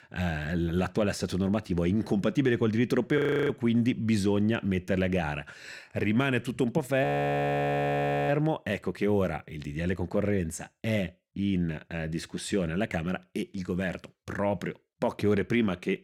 eh, l'attuale stato normativo è incompatibile col diritto europeo, quindi bisogna mettere la gara. Rimane tutto un po' fermo, ecco che ora il DDL Concorrenza è in eh, discussione alla Camera e il Governo, proprio poche ore prima che